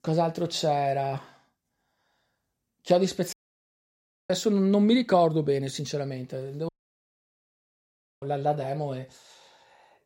Cos'altro c'era chiodi spezzati. Adesso non mi ricordo bene, sinceramente, devo la, la demo. E,